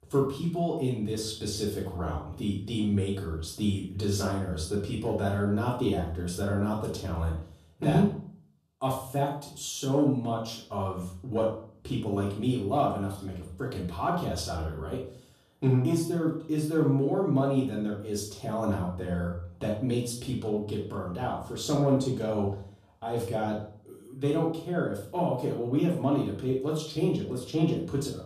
for people in this specific realm the the makers the designers the people that are not the actors that are not the talent that mm-hmm. affect so much of what people like me love enough to make a freaking podcast out of it right mm-hmm. is there is there more money than there is talent out there that makes people get burned out for someone to go. I've got, they don't care if, Oh, okay, well we have money to pay. Let's change it. Let's change it. It puts a,